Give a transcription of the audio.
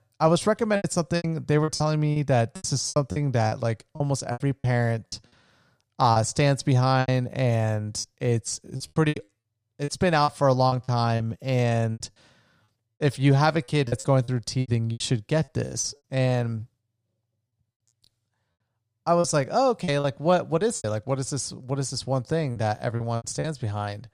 I was recommended something. They were telling me that this is something that like almost every parent uh stands behind and it's it's pretty it's been out for a long time. And if you have a kid that's going through teething, you should get this. And i was like oh, okay like what what is it like what is this what is this one thing that everyone stands behind